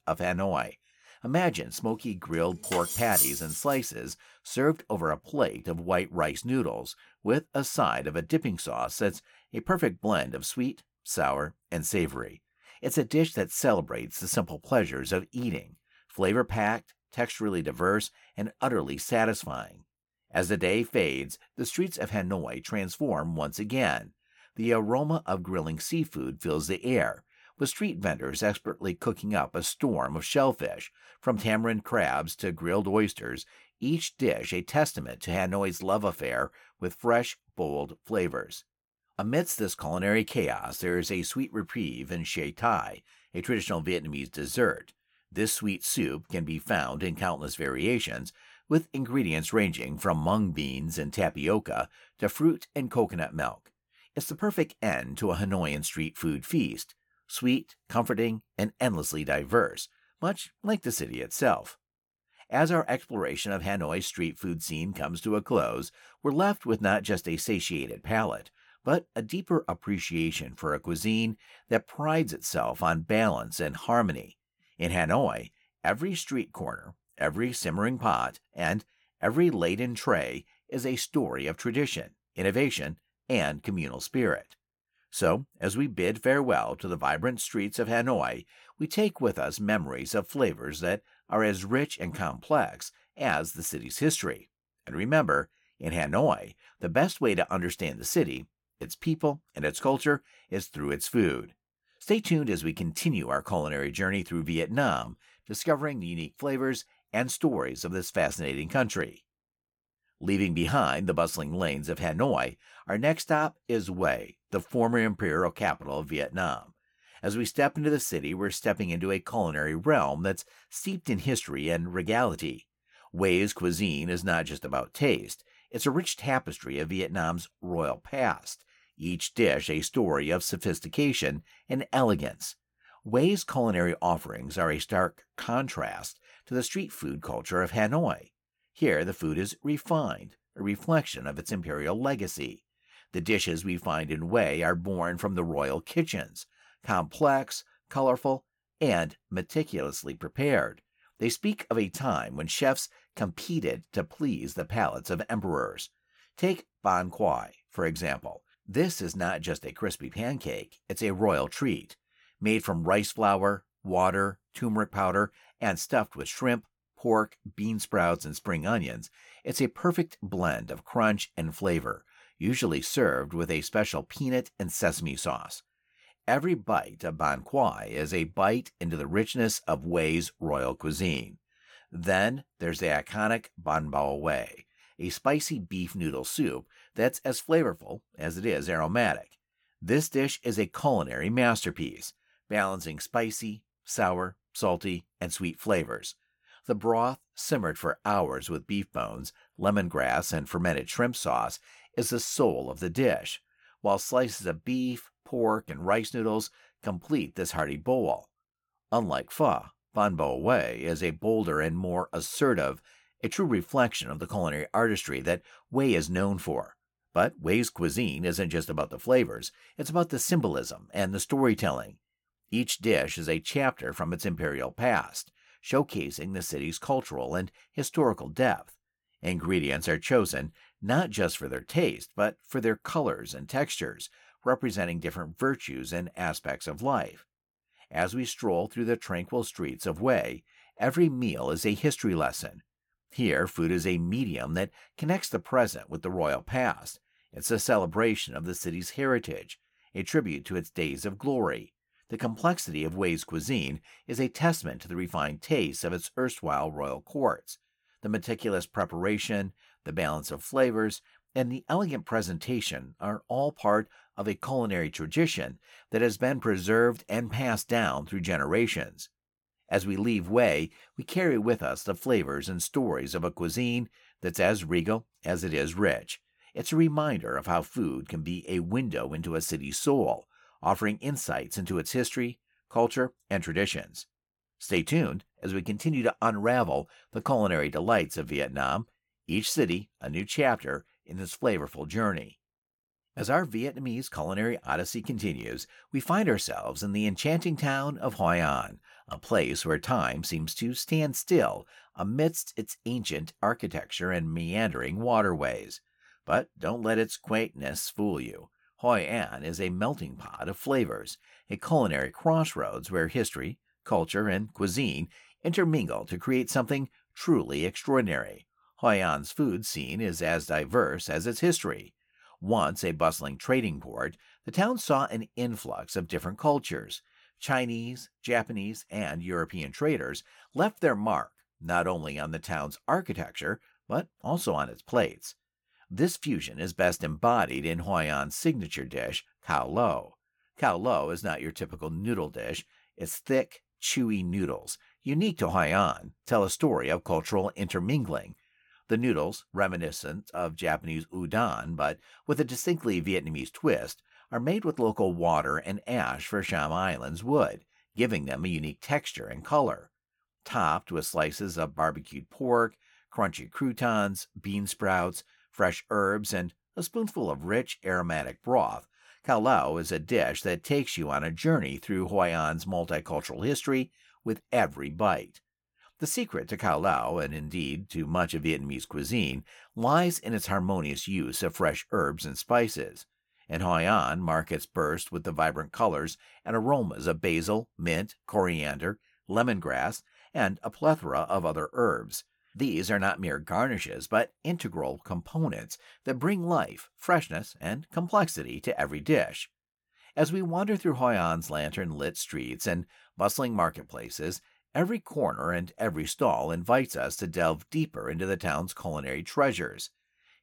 of hanoi imagine smoky grilled pork patties and slices served over a plate of white rice noodles with a side of a dipping sauce that's a perfect blend of sweet sour and savory it's a dish that celebrates the simple pleasures of eating flavor packed Texturally diverse and utterly satisfying. As the day fades, the streets of Hanoi transform once again. The aroma of grilling seafood fills the air, with street vendors expertly cooking up a storm of shellfish, from tamarind crabs to grilled oysters, each dish a testament to Hanoi's love affair with fresh, bold flavors. Amidst this culinary chaos, there is a sweet reprieve in chai thai, a traditional Vietnamese dessert. This sweet soup can be found in countless variations with ingredients ranging from mung beans and tapioca to fruit and coconut milk. It's the perfect end to a Hanoian street food feast, sweet, comforting, and endlessly diverse, much like the city itself. As our exploration of Hanoi's street food scene comes to a close, we're left with not just a satiated palate, but a deeper appreciation for a cuisine that prides itself on balance and harmony. In Hanoi, every street corner, every simmering pot, and every laden tray is a story of tradition, innovation, and communal spirit. So, as we bid farewell to the vibrant streets of Hanoi, we take with us memories of flavors that are as rich and complex as the city's history. And remember, in Hanoi, the best way to understand the city, its people, and its culture is through its food. Stay tuned as we continue our culinary journey through Vietnam, discovering the unique flavors and stories of this fascinating country. Leaving behind the bustling lanes of Hanoi, our next stop is Hue, the former imperial capital of Vietnam. As we step into the city, we're stepping into a culinary realm that's steeped in history and regality. Hue's cuisine is not just about taste, it's a rich tapestry of Vietnam's royal past. Each dish a story of sophistication and elegance. Wei's culinary offerings are a stark contrast to the street food culture of Hanoi. Here, the food is refined, a reflection of its imperial legacy. The dishes we find in Wei are born from the royal kitchens, complex, colorful, and meticulously prepared. They speak of a time when chefs competed to please the palates of emperors. Take Ban Kwai, for example. This is not just a crispy pancake, it’s a royal treat. Made from rice flour, water, turmeric powder, and stuffed with shrimp, pork, bean sprouts, and spring onions. It’s a perfect blend of crunch and flavor, usually served with a special peanut and sesame sauce. Every bite of Banh quai is a bite into the richness of Wei’s royal cuisine. Then there’s the iconic Banh Bao way. A spicy beef noodle soup that's as flavorful as it is aromatic. This dish is a culinary masterpiece, balancing spicy, sour, salty, and sweet flavors. The broth, simmered for hours with beef bones, lemongrass, and fermented shrimp sauce, is the soul of the dish. While slices of beef, pork, and rice noodles complete this hearty bowl. Unlike Pho, Banh Bo Hue is a bolder and more assertive. A true reflection of the culinary artistry that Wei is known for. But Wei's cuisine isn't just about the flavors, it's about the symbolism and the storytelling. Each dish is a chapter from its imperial past, showcasing the city's cultural and historical depth. Ingredients are chosen not just for their taste, but for their colors and textures, representing different virtues and aspects of life. As we stroll through the tranquil streets of Wei, every meal is a history lesson here food is a medium that connects the present with the royal past. it's a celebration of the city's heritage, a tribute to its days of glory. the complexity of way's cuisine is a testament to the refined tastes of its erstwhile royal courts. the meticulous preparation, the balance of flavors, and the elegant presentation are all part of a culinary tradition that has been preserved and passed down through generations as we leave way we carry with us the flavors and stories of a cuisine that's as regal as it is rich it's a reminder of how food can be a window into a city's soul offering insights into its history culture and traditions stay tuned as we continue to unravel the culinary delights of vietnam each city a new chapter in this flavorful journey as our Vietnamese culinary odyssey continues, we find ourselves in the enchanting town of Hoi An, a place where time seems to stand still amidst its ancient architecture and meandering waterways. But don't let its quaintness fool you. Hoi An is a melting pot of flavors, a culinary crossroads where history, culture, and cuisine intermingle to create something truly extraordinary. Hoi An's food scene is as diverse as its history. Once a bustling trading port, the town saw an influx of different cultures. Chinese, Japanese, and European traders left their mark not only on the town's architecture but also on its plates. This fusion is best embodied in Hoi An's signature dish, Kao lo. lo is not your typical noodle dish; it's thick, chewy noodles, unique to Hoi an, tell a story of cultural intermingling. The noodles, reminiscent of Japanese udon but with a distinctly Vietnamese twist, are made with local water and ash for Sham Island's wood, giving them a unique texture and color. Topped with slices of barbecued pork, crunchy croutons, bean sprouts, fresh herbs, and a spoonful of rich, aromatic broth, ka lao is a dish that takes you on a journey through Hoi multicultural history with every bite. The secret to Cao Lao, and indeed to much of Vietnamese cuisine, lies in its harmonious use of fresh herbs and spices. In Hoi An, markets burst with the vibrant colors and aromas of basil, mint, coriander, lemongrass, and a plethora of other herbs. These are not mere garnishes, but integral components that bring life, freshness, and complexity to every dish. As we wander through Hoi An's lantern lit streets and bustling marketplaces, Every corner and every stall invites us to delve deeper into the town's culinary treasures.